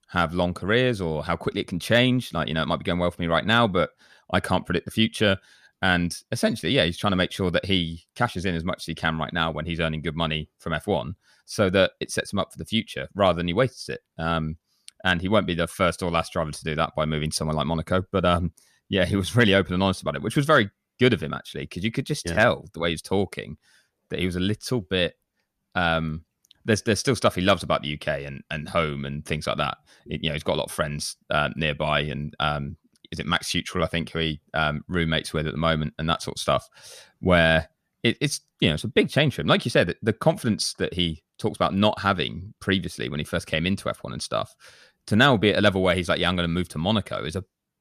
have long careers or how quickly it can change like you know it might be going well for me right now but i can't predict the future and essentially yeah he's trying to make sure that he cashes in as much as he can right now when he's earning good money from f1 so that it sets him up for the future rather than he wastes it um and he won't be the first or last driver to do that by moving to somewhere like monaco but um yeah he was really open and honest about it which was very good of him actually because you could just yeah. tell the way he's talking that he was a little bit um there's there's still stuff he loves about the uk and and home and things like that it, you know he's got a lot of friends uh, nearby and um is it max Futral? i think who he um roommates with at the moment and that sort of stuff where it, it's you know it's a big change for him like you said the, the confidence that he talks about not having previously when he first came into f1 and stuff to now be at a level where he's like yeah i'm going to move to monaco is a